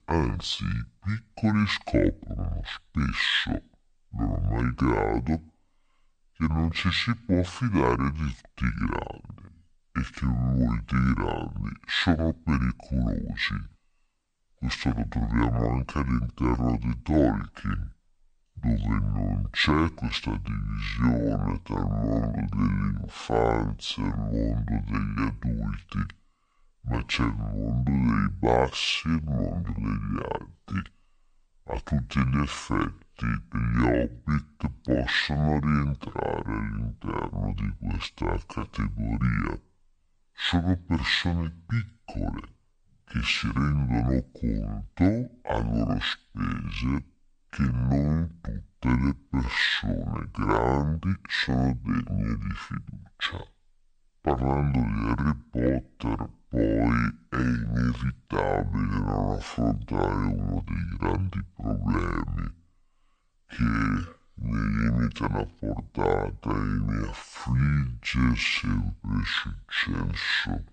Anzi, i piccoli scoprono spesso, loro malgrado, che non ci si può fidare di tutti i grandi e che molti grandi sono pericolosi. Questo lo troviamo anche all'interno di Tolkien, dove non c'è questa divisione tra il mondo dell'infanzia e il mondo degli adulti, ma c'è il mondo dei bassi e il mondo degli alti. A tutti gli effetti gli hobbit possono rientrare all'interno di questa categoria. Sono persone piccole che si rendono conto, a loro spese, che non tutte le persone grandi sono degne di fiducia. Parlando di Harry Potter, poi è inevitabile non affrontare uno dei grandi problemi che ne limita la portata e ne affligge sempre il successo,